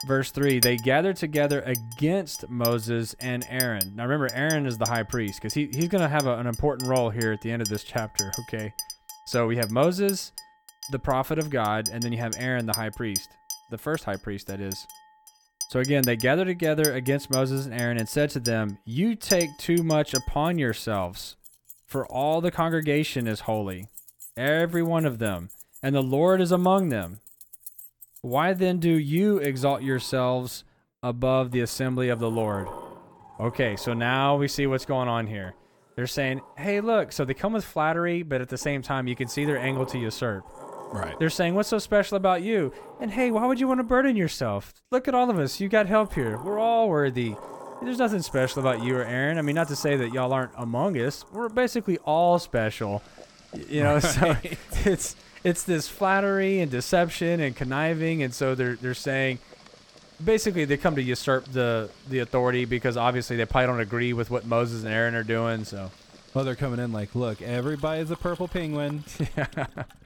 Verse three they gathered together against Moses and Aaron. Now remember, Aaron is the high priest because he, he's going to have a, an important role here at the end of this chapter, okay? So we have Moses. The prophet of God, and then you have Aaron the high priest, the first high priest that is. So again, they gather together against Moses and Aaron and said to them, You take too much upon yourselves, for all the congregation is holy, every one of them, and the Lord is among them. Why then do you exalt yourselves above the assembly of the Lord? Okay, so now we see what's going on here. They're saying, Hey, look, so they come with flattery, but at the same time you can see their angle to usurp. Right. They're saying, "What's so special about you?" And hey, why would you want to burden yourself? Look at all of us. You got help here. We're all worthy. There's nothing special about you or Aaron. I mean, not to say that y'all aren't among us. We're basically all special, you know. Right. So it's it's this flattery and deception and conniving. And so they're they're saying, basically, they come to usurp the the authority because obviously they probably don't agree with what Moses and Aaron are doing. So. Well, they're coming in like, look, everybody's a purple penguin. Yeah.